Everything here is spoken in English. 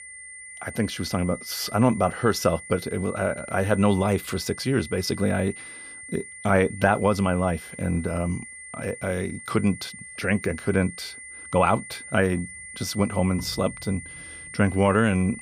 I think she was talking about I don't know about herself, but it was I had no life for six years basically. I I that was my life and um, I I couldn't drink. I couldn't go out. I just went home and slept and drank water and